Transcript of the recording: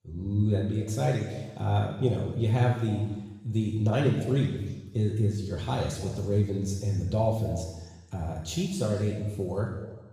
Ooh, that'd be exciting. Uh, you know, you have the, the nine and three is, is your highest with the Ravens and the Dolphins. Uh, Chiefs are at eight and four,